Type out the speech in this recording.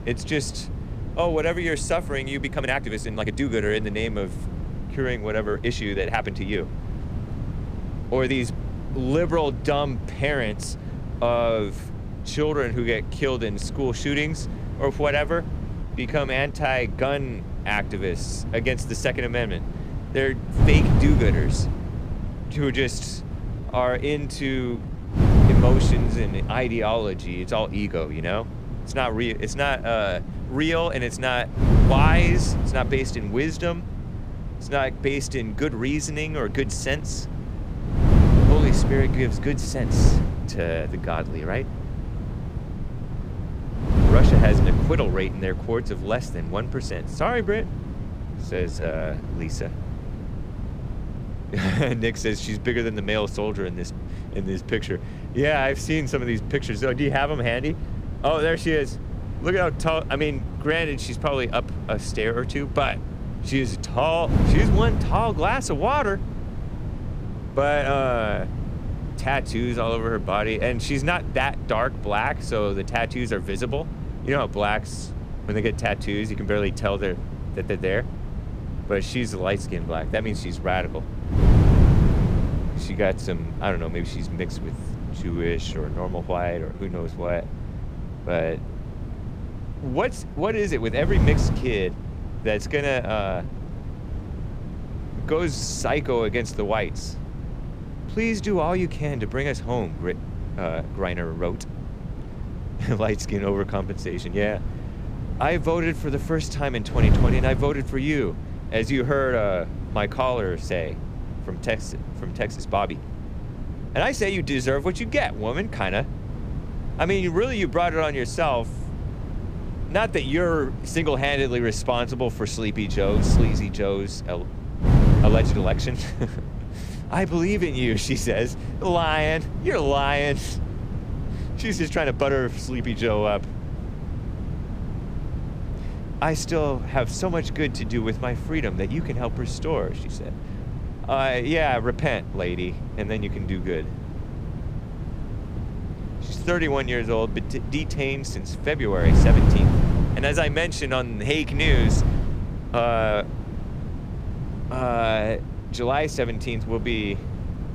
it's just oh whatever you're suffering you become an activist and like a do-gooder in the name of curing whatever issue that happened to you or these liberal dumb parents of children who get killed in school shootings or whatever become anti-gun activists against the second amendment they're fake do-gooders who just are into emotions and ideology it's all ego you know it's not real it's not uh, real and it's not wise it's not based in wisdom it's not based in good reasoning or good sense the Holy Spirit gives good sense to the godly, right? Russia has an acquittal rate in their courts of less than 1%. Sorry, Brit, says uh, Lisa. Nick says she's bigger than the male soldier in this in this picture. Yeah, I've seen some of these pictures. Oh, do you have them handy? Oh, there she is. Look at how tall. I mean, granted she's probably up a stair or two, but she tall. She's one tall glass of water. But uh Tattoos all over her body, and she's not that dark black, so the tattoos are visible. You know how blacks, when they get tattoos, you can barely tell that that they're there. But she's a light-skinned black. That means she's radical, because she got some. I don't know. Maybe she's mixed with Jewish or normal white, or who knows what. But what's what is it with every mixed kid that's gonna uh, goes psycho against the whites? please do all you can to bring us home. Grit- uh, greiner wrote. light skin overcompensation. yeah. i voted for the first time in 2020 and i voted for you. as you heard uh, my caller say from, Tex- from texas, bobby. and i say you deserve what you get, woman, kind of. i mean, you really, you brought it on yourself. not that you're single-handedly responsible for sleepy joe's, sleazy joe's, L- Alleged election. I believe in you, she says. Lying. You're lying. She's just trying to butter Sleepy Joe up. I still have so much good to do with my freedom that you can help restore, she said. Uh, yeah, repent, lady. And then you can do good. She's 31 years old, but t- detained since February 17th. And as I mentioned on Hague News, uh... Uh July 17th will be